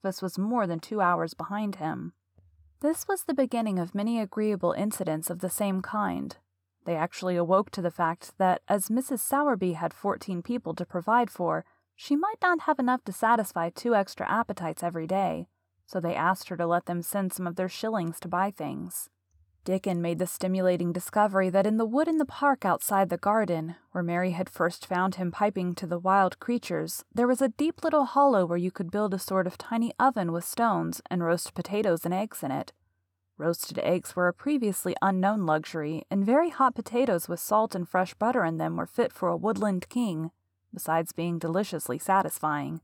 was more than two hours behind him this was the beginning of many agreeable incidents of the same kind they actually awoke to the fact that, as Mrs. Sowerby had fourteen people to provide for, she might not have enough to satisfy two extra appetites every day, so they asked her to let them send some of their shillings to buy things. Dickon made the stimulating discovery that in the wood in the park outside the garden, where Mary had first found him piping to the wild creatures, there was a deep little hollow where you could build a sort of tiny oven with stones and roast potatoes and eggs in it. Roasted eggs were a previously unknown luxury, and very hot potatoes with salt and fresh butter in them were fit for a woodland king, besides being deliciously satisfying.